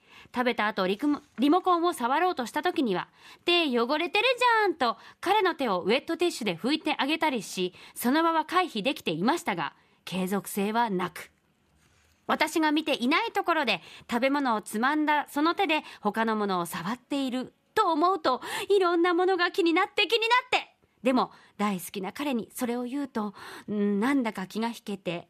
食べた後リ,クリモコンを触ろうとした時には「手汚れてるじゃんと」と彼の手をウェットティッシュで拭いてあげたりしそのまま回避できていましたが継続性はなく「私が見ていないところで食べ物をつまんだその手で他のものを触っている」と思うといろんなものが気になって気になってでも大好きな彼にそれを言うとんなんだか気が引けて